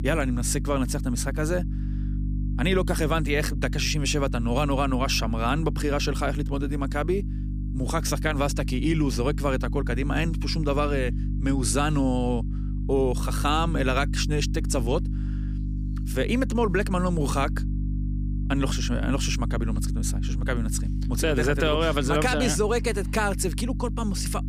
יאללה, אני מנסה כבר לנצח את המשחק הזה. אני לא כך הבנתי איך דקה 67 אתה נורא נורא נורא, נורא שמרן בבחירה שלך איך להתמודד עם מכבי. מורחק שחקן ועשתה כאילו זורק כבר את הכל קדימה, אין פה שום דבר אה, מאוזן או, או חכם, אלא רק שני, שתי קצוות. ואם אתמול בלקמן לא מורחק, אני לא חושב שמכבי לא, לא מצחיק לא את המסע, אני חושב שמכבי מנצחים. מכבי זורקת את קרצב, כאילו כל פעם מוסיפה